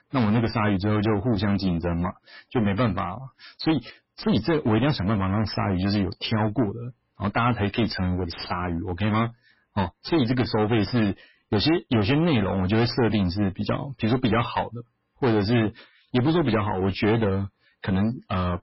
那我那个鲨鱼最后就互相竞争嘛，就没办法了嘛。所以，所以这我一定要想办法让鲨鱼就是有挑过的。然后大家才可以成为我的鲨鱼，OK 吗？哦，所以这个收费是有些有些内容我就会设定是比较，比如说比较好的，或者是也不说比较好，我觉得可能呃